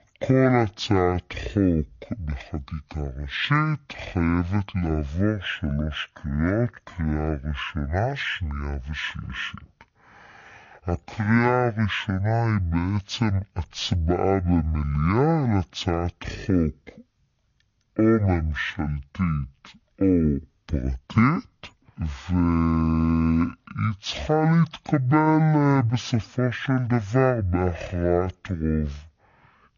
כל הצעת חוק בחקיקה ראשית חייבת לעבור שלוש קריאות, קריאה ראשונה, שנייה ושלישית. הקריאה הראשונה היא בעצם הצבעה במליאה על הצעת חוק. או ממשלתית או פרטית, והיא צריכה להתקבל uh, בסופו של דבר בהכרעת רוב.